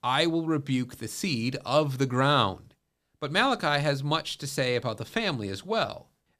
I will rebuke the seed of the ground. But Malachi has much to say about the family as well.